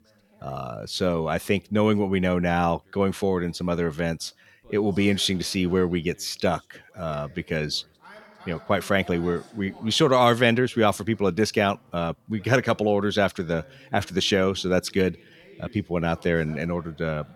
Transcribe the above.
so I think knowing what we know now, going forward in some other events, it will be interesting to see where we get stuck. Uh, because you know, quite frankly, we're, we we sort of are vendors. We offer people a discount. Uh, we got a couple orders after the after the show, so that's good. Uh, people went out there and, and ordered uh,